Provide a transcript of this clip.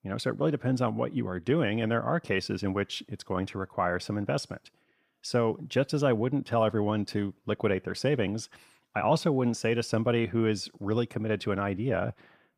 You know, so it really depends on what you are doing, and there are cases in which it's going to require some investment. So, just as I wouldn't tell everyone to liquidate their savings, I also wouldn't say to somebody who is really committed to an idea